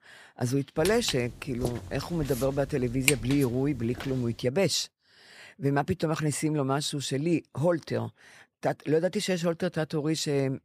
אז הוא התפלא שכאילו, איך הוא מדבר בטלוויזיה בלי עירוי, בלי כלום, הוא התייבש. ומה פתאום מכניסים לו משהו שלי, הולטר, תת, לא ידעתי שיש הולטר תת-הורי